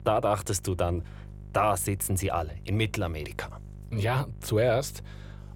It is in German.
da dachtest du dann, da sitzen sie alle, in Mittelamerika. Ja, zuerst.